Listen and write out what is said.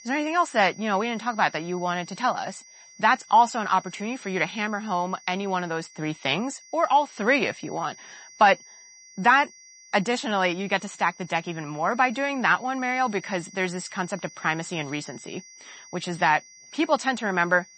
Is there anything else that you know we didn't talk about that you wanted to tell us? That's also an opportunity for you to hammer home any one of those three things, or all three if you want. But that additionally, you get to stack the deck even more by doing that one, Mariel, because there's this concept of primacy and recency, which is that people tend to remember